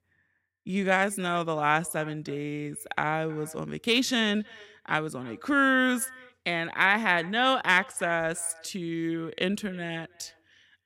You guys know the last seven days I was on vacation, I was on a cruise, and I had no access to internet